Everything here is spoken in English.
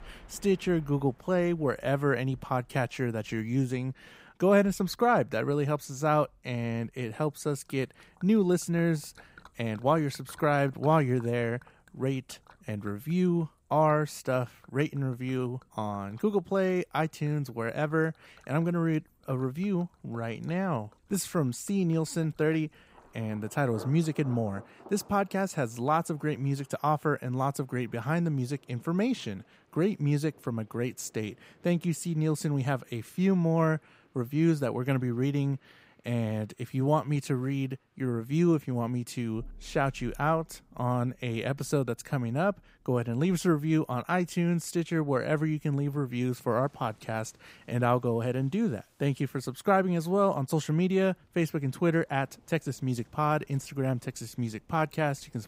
Stitcher, Google Play, wherever any podcatcher that you're using. Go ahead and subscribe. That really helps us out and it helps us get new listeners. And while you're subscribed, while you're there, rate and review. Stuff rate and review on Google Play, iTunes, wherever. And I'm going to read a review right now. This is from C. Nielsen 30, and the title is Music and More. This podcast has lots of great music to offer and lots of great behind the music information. Great music from a great state. Thank you, C. Nielsen. We have a few more reviews that we're going to be reading. And if you want me to read your review, if you want me to shout you out on a episode that's coming up, go ahead and leave us a review on iTunes, Stitcher, wherever you can leave reviews for our podcast. And I'll go ahead and do that. Thank you for subscribing as well on social media, Facebook and Twitter at Texas Music Pod, Instagram, Texas Music Podcast. You can